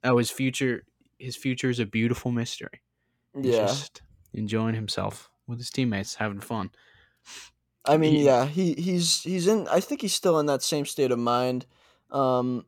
Oh, his future his future is a beautiful mystery. Yeah. just enjoying himself with his teammates, having fun. I mean he, yeah, he he's he's in I think he's still in that same state of mind. Um